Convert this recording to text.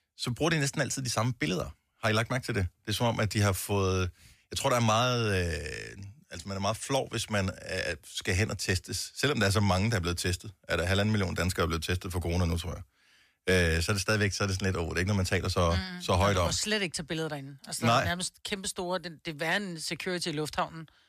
så bruger de næsten altid de samme billeder. Har I lagt mærke til det? Det er som om, at de har fået... Jeg tror, der er meget... Øh, altså, man er meget flov, hvis man øh, skal hen og testes. Selvom der er så mange, der er blevet testet. Er der halvanden million danskere, der er blevet testet for corona nu, tror jeg. Øh, så er det stadigvæk så er det sådan lidt, det er ikke når man taler så mm. så højt Jeg ja, Og slet ikke til billeder derinde. Altså Nej. Det er nærmest kæmpe store. Det, det er værre en security i lufthavnen.